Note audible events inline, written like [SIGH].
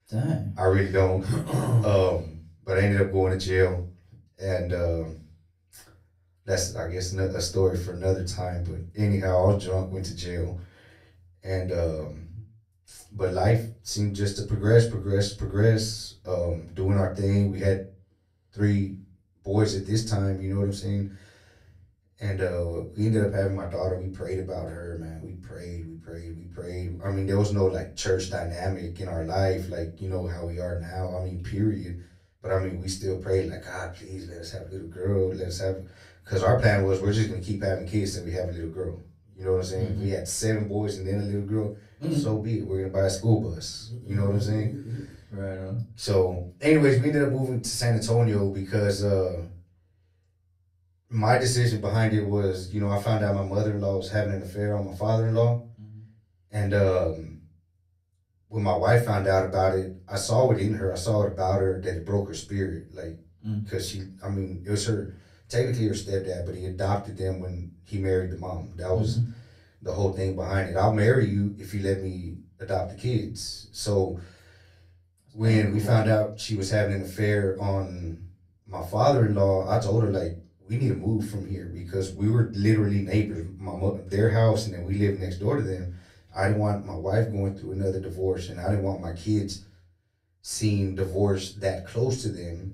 Dang, I really don't. [CLEARS THROAT] um, but I ended up going to jail, and uh, that's I guess a story for another time. But anyhow, all drunk, went to jail, and um, but life seemed just to progress, progress, progress. Um, doing our thing. We had three boys at this time you know what i'm saying and uh we ended up having my daughter we prayed about her man we prayed we prayed we prayed i mean there was no like church dynamic in our life like you know how we are now i mean period but i mean we still prayed like god please let us have a little girl let us have because our plan was we're just gonna keep having kids till we have a little girl you know what i'm saying mm-hmm. if we had seven boys and then a little girl mm-hmm. so be it we're gonna buy a school bus mm-hmm. you know what i'm saying right on. so anyways we ended up moving to san antonio because uh my decision behind it was you know i found out my mother-in-law was having an affair on my father-in-law mm-hmm. and um when my wife found out about it i saw it in her i saw it about her that it broke her spirit like because mm-hmm. she i mean it was her technically her stepdad but he adopted them when he married the mom. That was mm-hmm. the whole thing behind it. I'll marry you if you let me adopt the kids. So That's when cool. we found out she was having an affair on my father in law, I told her like, we need to move from here because we were literally neighbors. My mo- their house and then we live next door to them. I didn't want my wife going through another divorce, and I didn't want my kids seeing divorce that close to them